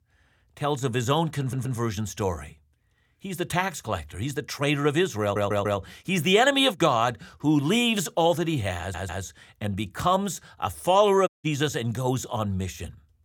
tells of his own conversion story. He's the tax collector. He's the traitor of Israel. He's the enemy of God who leaves all that he has and becomes a follower of Jesus and goes on mission.